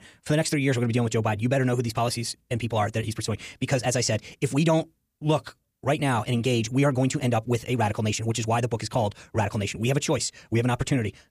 for the next three years, we're going to be dealing with Joe Biden. You better know who these policies and people are that he's pursuing because as I said, if we don't look right now and engage, we are going to end up with a radical nation, which is why the book is called Radical Nation. We have a choice. We have an opportunity.